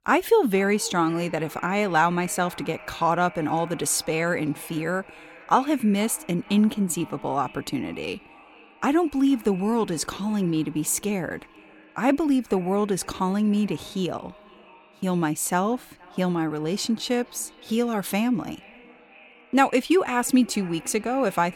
I feel very strongly that if I allow myself to get caught up in all the despair and fear, I'll have missed an inconceivable opportunity. I don't believe the world is calling me to be scared. I believe the world is calling me to heal. Heal myself, heal my relationships, heal our family. Now, if you asked me two weeks ago if I